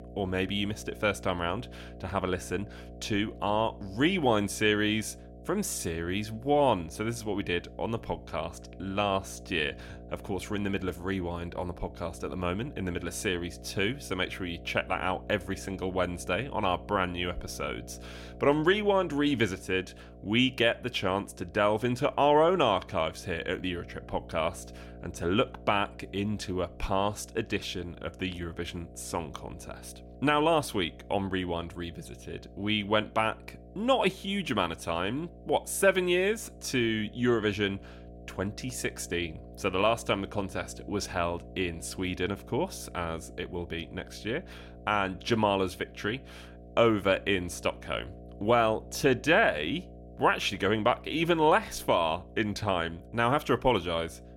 or maybe you missed it first time around, to have a listen to our Rewind series. From series one. So, this is what we did on the podcast last year. Of course, we're in the middle of Rewind on the podcast at the moment, in the middle of series two. So, make sure you check that out every single Wednesday on our brand new episodes. But on Rewind Revisited, we get the chance to delve into our own archives here at the Eurotrip podcast and to look back into a past edition of the Eurovision Song Contest. Now, last week on Rewind Revisited, we went back not a huge amount of time, what, seven years to Eurovision 2016. So, the last time the contest was held in Sweden, of course, as it will be next year, and Jamala's victory over in Stockholm. Well, today we're actually going back even less far in time. Now, I have to apologise.